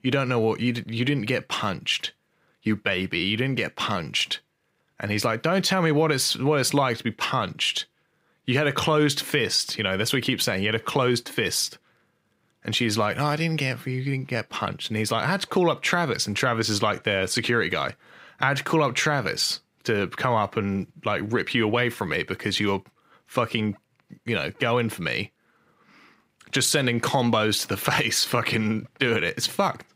You don't know what you did, you didn't get punched, you baby. You didn't get punched," and he's like, "Don't tell me what it's what it's like to be punched." You had a closed fist, you know, that's what we keep saying. You had a closed fist. And she's like, Oh, I didn't get for you, didn't get punched. And he's like, I had to call up Travis, and Travis is like their security guy. I had to call up Travis to come up and like rip you away from me because you are fucking, you know, going for me. Just sending combos to the face, fucking doing it. It's fucked.